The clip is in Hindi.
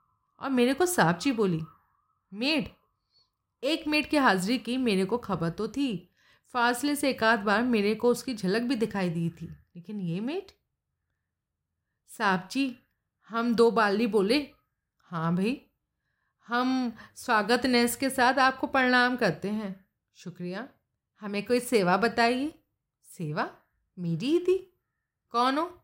और मेरे को साफी बोली मेट एक मेट की हाजिरी की मेरे को खबर तो थी फासले से एक आध बार मेरे को उसकी झलक भी दिखाई दी थी लेकिन ये मेट जी हम दो बाली बोले हाँ भाई हम स्वागत नेस के साथ आपको प्रणाम करते हैं शुक्रिया हमें कोई सेवा बताइए सेवा मेरी ही थी कौन हो